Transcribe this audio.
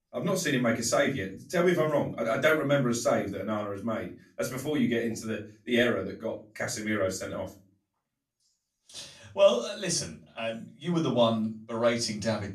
I've not seen him make a save yet. Tell me if I'm wrong. I don't remember a save that Anana has made. That's before you get into the the error that got Casemiro sent off. Well, listen. Um, you were the one berating David